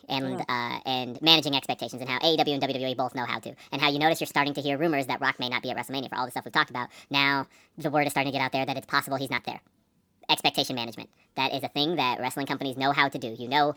and mm-hmm. uh, and managing expectations, and how AEW and WWE both know how to, and how you notice you're starting to hear rumors that Rock may not be at WrestleMania. For all the stuff we've talked about, now the word is starting to get out there that it's possible he's not there. Expectation management—that is a thing that wrestling companies know how to do. You know,